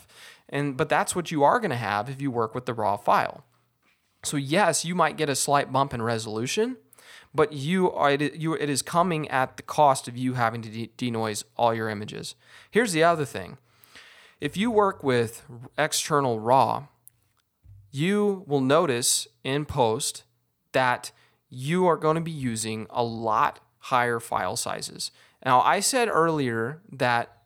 and but that's what you are going to have if you work with the raw file so yes you might get a slight bump in resolution but you, are, it is coming at the cost of you having to denoise de- all your images. Here's the other thing: if you work with external RAW, you will notice in post that you are going to be using a lot higher file sizes. Now, I said earlier that,